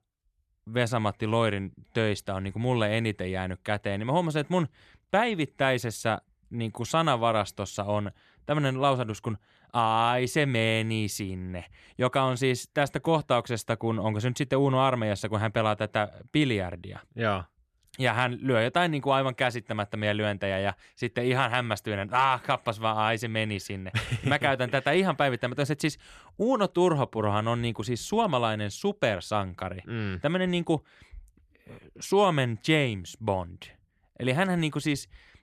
vesamatti Loirin töistä on niin kuin mulle eniten jäänyt käteen, niin mä huomasin, että mun päivittäisessä niin kuin sanavarastossa on tämmöinen lausadus, kun Ai, se meni sinne, joka on siis tästä kohtauksesta, kun onko se nyt sitten UNO-armeijassa, kun hän pelaa tätä biljardia. Joo. Ja hän lyö jotain niin kuin aivan käsittämättömiä lyöntejä ja sitten ihan hämmästyinen, että ah, kappas vaan, ai ah, se meni sinne. Mä käytän tätä ihan päivittämättä. Uno että siis Uuno Turhopurohan on niin kuin siis suomalainen supersankari, mm. tämmöinen niin Suomen James Bond. Eli hän niin siis